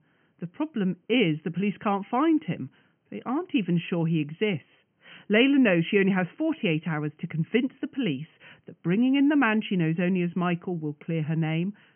The problem is the police can't find him. They aren't even sure he exists. Layla knows she only has 48 hours to convince the police that bringing in the man she knows only as michael will clear her name